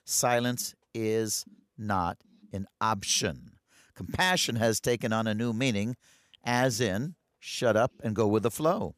Silence is not an option. Compassion has taken on a new meaning, as in "Shut up and go with the flow.